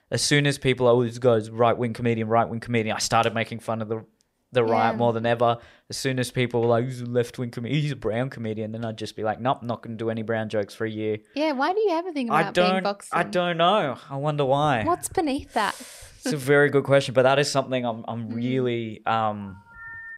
As soon as people always go right wing comedian, right wing comedian, I started making fun of the. The yeah. right more than ever. As soon as people were like, "He's a left-wing comedian," he's a brown comedian. Then I'd just be like, "Nope, not going to do any brown jokes for a year." Yeah, why do you have a thing about being boxed I don't know. I wonder why. What's beneath that? it's a very good question, but that is something I'm. I'm mm. really. Um,